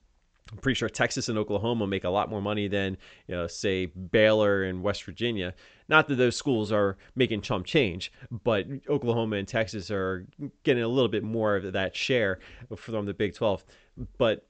I'm pretty sure Texas and Oklahoma make a lot more money than, you know, say, Baylor and West Virginia. Not that those schools are making chump change, but Oklahoma and Texas are getting a little bit more of that share from the Big 12.